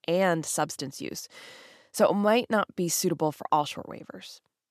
and substance use, so it might not be suitable for all short waivers.